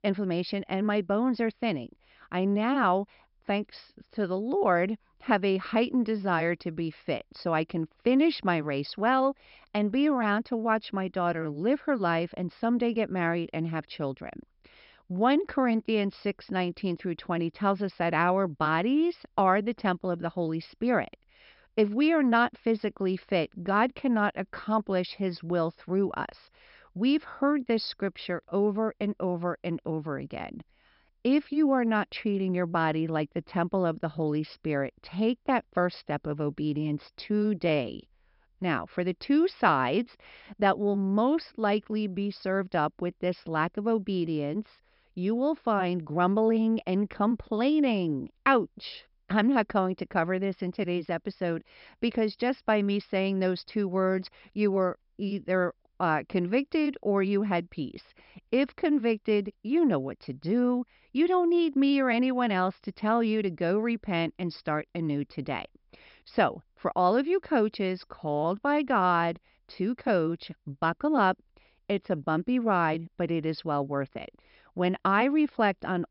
inflammation and my bones are thinning i now thanks to the lord have a heightened desire to be fit so i can finish my race well and be around to watch my daughter live her life and someday get married and have children 1 Corinthians 6 19 through 20 tells us that our bodies are the temple of the Holy Spirit. If we are not physically fit, God cannot accomplish his will through us. We've heard this scripture over and over and over again. If you are not treating your body like the temple of the Holy Spirit, take that first step of obedience today. Now, for the two sides that will most likely be served up with this lack of obedience, you will find grumbling and complaining. Ouch! I'm not going to cover this in today's episode because just by me saying those two words, you were either uh, convicted or you had peace. If convicted, you know what to do. You don't need me or anyone else to tell you to go repent and start anew today. So, for all of you coaches called by God to coach, buckle up. It's a bumpy ride, but it is well worth it. When I reflect on